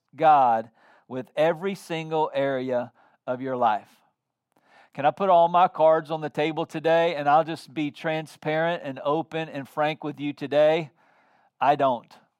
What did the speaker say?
God with every single area of your life? Can I put all my cards on the table today and I'll just be transparent and open and frank with you today? I don't.